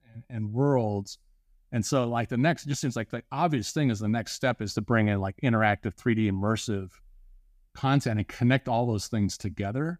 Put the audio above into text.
and, and worlds and so like the next it just seems like the obvious thing is the next step is to bring in like interactive 3d immersive content and connect all those things together